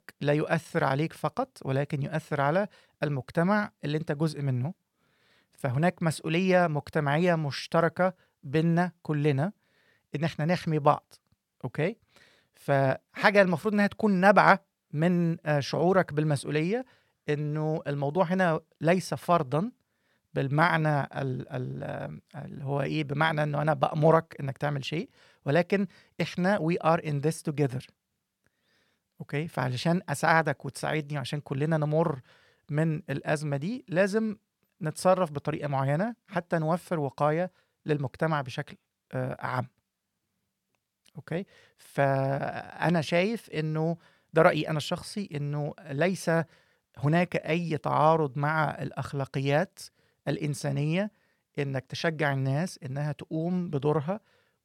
لا يؤثر عليك فقط ولكن يؤثر على المجتمع اللي أنت جزء منه فهناك مسؤولية مجتمعية مشتركة بينا كلنا إن احنا نحمي بعض أوكي فحاجة المفروض إنها تكون نابعة من شعورك بالمسؤولية إنه الموضوع هنا ليس فرضاً بالمعنى اللي هو ايه بمعنى انه انا بامرك انك تعمل شيء ولكن احنا وي ار ان this توجذر اوكي فعلشان اساعدك وتساعدني عشان كلنا نمر من الازمه دي لازم نتصرف بطريقه معينه حتى نوفر وقايه للمجتمع بشكل عام اوكي فانا شايف انه ده رايي انا الشخصي انه ليس هناك اي تعارض مع الاخلاقيات الانسانيه انك تشجع الناس انها تقوم بدورها